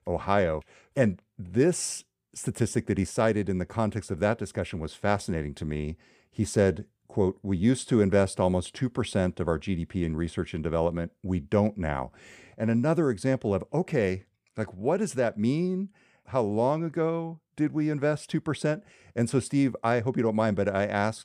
ohio and this statistic that he cited in the context of that discussion was fascinating to me he said quote we used to invest almost two percent of our gdp in research and development we don't now and another example of okay like what does that mean how long ago did we invest 2% and so steve i hope you don't mind but i